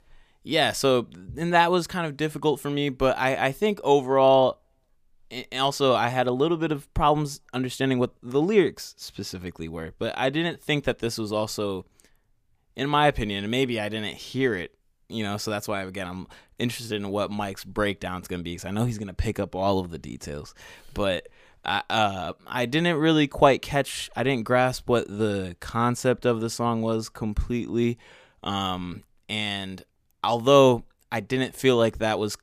yeah, so... And that was kind of difficult for me, but I, I think overall... And also, I had a little bit of problems understanding what the lyrics specifically were, but I didn't think that this was also... In my opinion, and maybe I didn't hear it, you know, so that's why, again, I'm interested in what Mike's breakdown's gonna be, because I know he's gonna pick up all of the details, but... I, uh i didn't really quite catch i didn't grasp what the concept of the song was completely um and although i didn't feel like that was